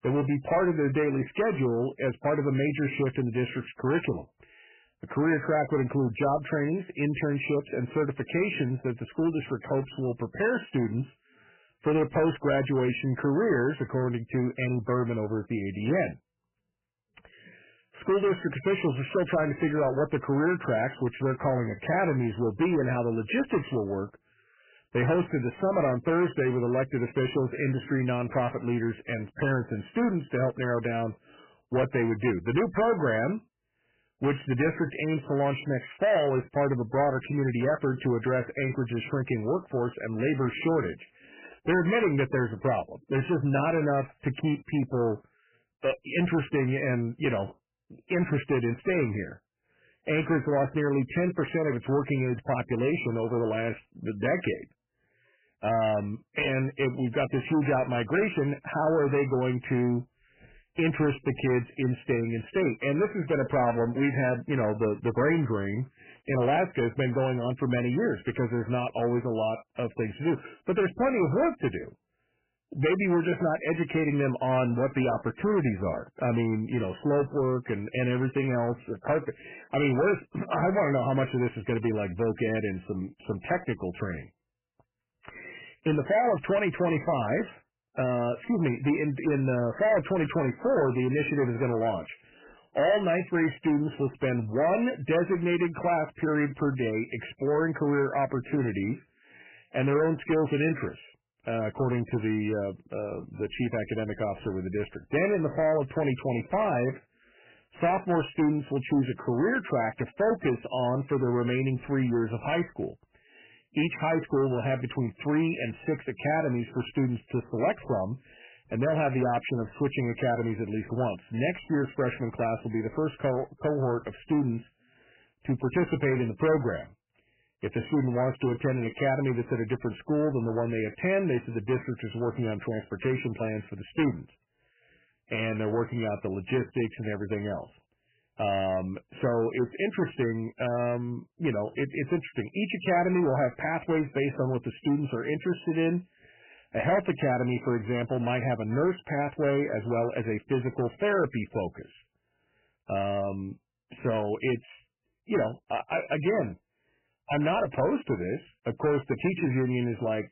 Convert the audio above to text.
that will be part of their daily schedule as part of a major shift in the district's curriculum. A career track would include job trainings, internships, and certifications that the school district hopes will prepare students for their post-graduation careers, according to Annie Berman over at the ADN. School district officials are still trying to figure out what the career tracks, which they're calling academies, will be and how the logistics will work. They hosted a summit on Thursday with elected officials, industry, nonprofit leaders, and parents and students to help narrow down what they would do. The new program, which the district aims to launch next fall, is part of a broader community effort to address Anchorage's shrinking workforce and labor shortage. They're admitting that there's a problem. There's just not enough to keep people uh, interesting and you know interested in staying here. Anchorage lost nearly 10 percent of its working-age population over the last decade um and if we've got this huge out migration how are they going to interest the kids in staying in state and this has been a problem we've had you know the the brain drain in alaska has been going on for many years because there's not always a lot of things to do but there's plenty of work to do maybe we're just not educating them on what the opportunities are i mean you know slope work and and everything else carpet i mean where's i want to know how much of this is going to be like voc ed and some some technical training in the fall of 2025 uh, excuse me the, in, in uh, fall of 2024 the initiative is going to launch all ninth grade students will spend one designated class period per day exploring career opportunities and their own skills and interests uh, according to the, uh, uh, the chief academic officer with the district then in the fall of 2025 sophomore students will choose a career track to focus on for the remaining three years of high school each high school will have between three and six academies for students to select from, and they'll have the option of switching academies at least once. Next year's freshman class will be the first co- cohort of students to participate in the program. If the student wants to attend an academy that's at a different school than the one they attend, they said the district is working on transportation plans for the students, and they're working out the logistics and everything else. Um, so it's interesting. Um, you know, it's it's interesting. Each academy will have pathways based on what the students are interested in. A health academy, for example, might have a nurse pathway as well as a physical therapy focus. Um, so it's, you know, I, I again, I'm not opposed to this. Of course, the teachers' union is like